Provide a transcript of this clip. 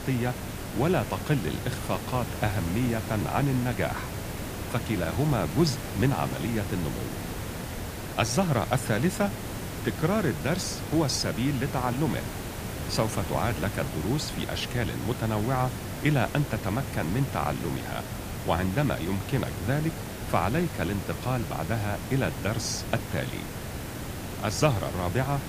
ولا تقل الاخفاقات اهميه عن النجاح فكلاهما جزء من عمليه النمو الزهره الثالثه تكرار الدرس هو السبيل لتعلمه سوف تعاد لك الدروس في اشكال متنوعه الى ان تتمكن من تعلمها وعندما يمكنك ذلك، فعليك الانتقال بعدها إلى الدرس التالي. الزهرة الرابعة: